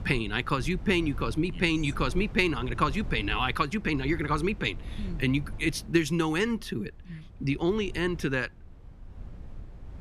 pain. I cause you pain, you cause me yes. pain, you cause me pain. Now I'm going to cause you pain now. I cause you pain now. You're going to cause me pain, mm. and you. It's there's no end to it. Mm. The only end to that.